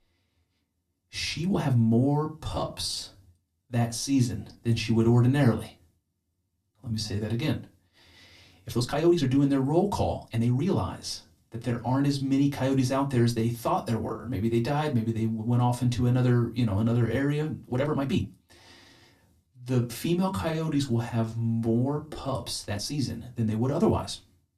she will have more pups that season than she would ordinarily let me say that again if those coyotes are doing their roll call and they realize that there aren't as many coyotes out there as they thought there were maybe they died maybe they went off into another you know another area whatever it might be the female coyotes will have more pups that season than they would otherwise.